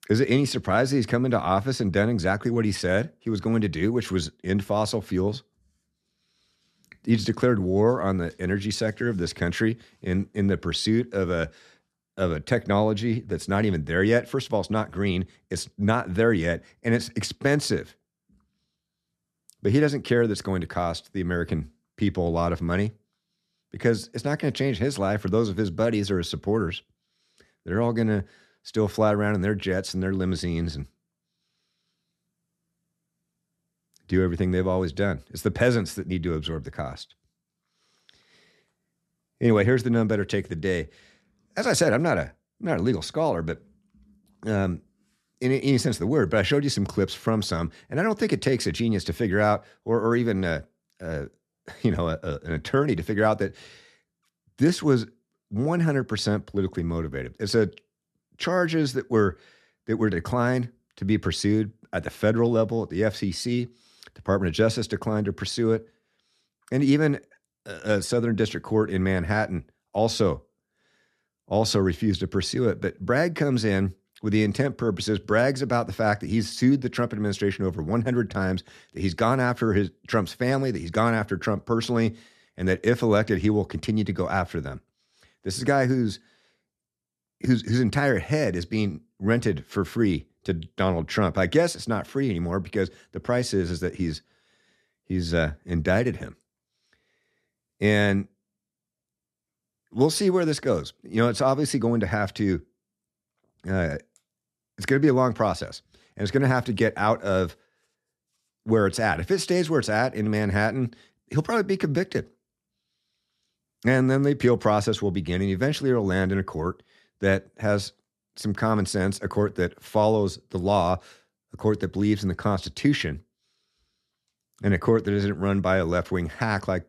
Is it any surprise that he's come into office and done exactly what he said he was going to do, which was end fossil fuels? He's declared war on the energy sector of this country in, in the pursuit of a of a technology that's not even there yet. First of all, it's not green. It's not there yet. And it's expensive. But he doesn't care that it's going to cost the American people a lot of money because it's not going to change his life or those of his buddies or his supporters. They're all going to still fly around in their jets and their limousines and do everything they've always done. It's the peasants that need to absorb the cost. Anyway, here's the none better take of the day. As I said, I'm not a, I'm not a legal scholar, but um, in any sense of the word, but I showed you some clips from some and I don't think it takes a genius to figure out or, or even a, a, you know a, a, an attorney to figure out that this was 100% politically motivated. It's a charges that were that were declined to be pursued at the federal level at the FCC department of justice declined to pursue it. and even a southern district court in manhattan also, also refused to pursue it. but bragg comes in with the intent purposes, brags about the fact that he's sued the trump administration over 100 times, that he's gone after his, trump's family, that he's gone after trump personally, and that if elected, he will continue to go after them. this is a guy whose who's, entire head is being rented for free. To Donald Trump, I guess it's not free anymore because the price is, is that he's he's uh, indicted him, and we'll see where this goes. You know, it's obviously going to have to. Uh, it's going to be a long process, and it's going to have to get out of where it's at. If it stays where it's at in Manhattan, he'll probably be convicted, and then the appeal process will begin, and eventually it'll land in a court that has. Some common sense, a court that follows the law, a court that believes in the Constitution, and a court that isn't run by a left wing hack like